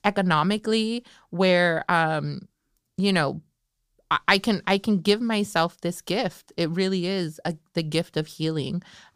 economically where um you know i, I can i can give myself this gift it really is a, the gift of healing